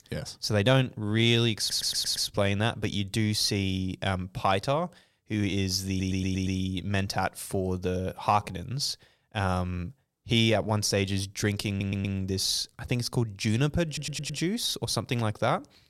Yes. So, they don't really explain that, but you do see um, Piter, who is the mentat for the Harkonnens. Um, he, at one stage, is drinking this, I think it's called juniper juice or something like that.